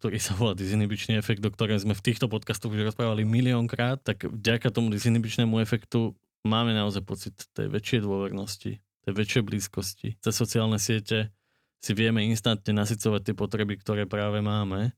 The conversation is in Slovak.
sa volá dizinibičný efekt, o ktorom sme v týchto podcastoch už rozprávali miliónkrát, tak vďaka tomu dizinibičnému efektu máme naozaj pocit tej väčšej dôvernosti, tej väčšej blízkosti. Cez sociálne siete si vieme instantne nasycovať tie potreby, ktoré práve máme.